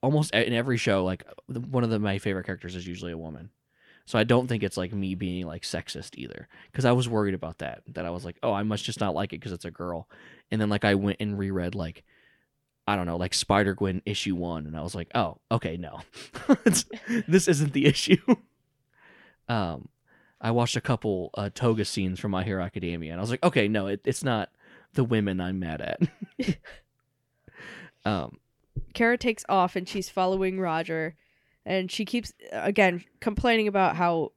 almost in every show, like one of the my favorite characters is usually a woman. So I don't think it's like me being like sexist either, because I was worried about that. That I was like, oh, I must just not like it because it's a girl. And then like I went and reread like. I don't know, like Spider Gwen issue one. And I was like, oh, okay, no. this isn't the issue. Um, I watched a couple uh, toga scenes from My Hero Academia and I was like, okay, no, it, it's not the women I'm mad at. um, Kara takes off and she's following Roger and she keeps, again, complaining about how,